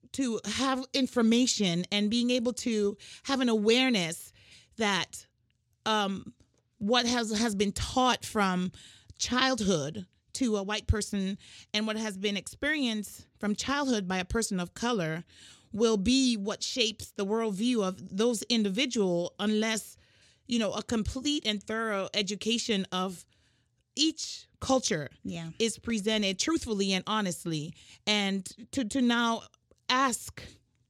to to have information and being able to have an awareness that um, what has has been taught from childhood to a white person and what has been experienced from childhood by a person of color will be what shapes the worldview of those individual, unless, you know, a complete and thorough education of each culture yeah. is presented truthfully and honestly. And to, to now ask